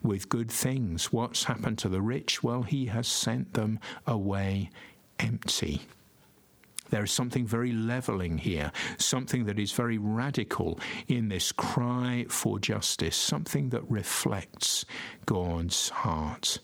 with good things. What's happened to the rich? Well, he has sent them away empty. There is something very levelling here, something that is very radical in this cry for justice, something that reflects God's heart.